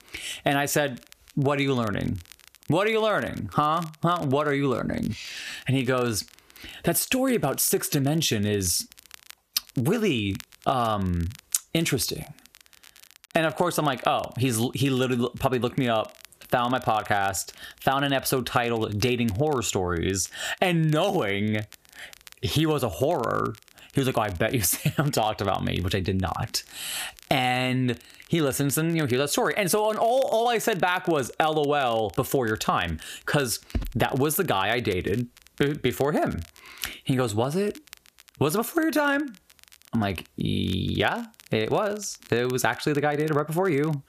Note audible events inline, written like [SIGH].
and i said what are you learning what are you learning huh huh what are you learning and he goes that story about sixth dimension is really um, interesting, and of course I'm like, oh, he's he literally probably looked me up, found my podcast, found an episode titled "Dating Horror Stories," and knowing he was a horror, he was like, oh, I bet you Sam [LAUGHS] talked about me, which I did not, and he listens and you know hears that story, and so on all all I said back was, "LOL, before your time," because that was the guy I dated b- before him. He goes, was it? Was it before your time? I'm like, yeah, it was. It was actually the guy I dated right before you.